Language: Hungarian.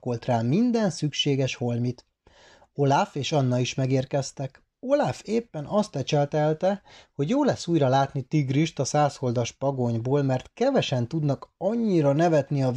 rá minden szükséges holmit. Olaf és Anna is megérkeztek, Olaf éppen azt ecseltelte, hogy jó lesz újra látni Tigrist a százholdas pagonyból, mert kevesen tudnak annyira nevetni a